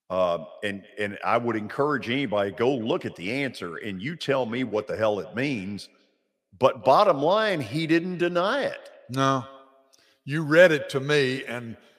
uh, and and I would encourage anybody go look at the answer and you tell me what the hell it means. But bottom line, he didn't deny it. No, you read it to me, and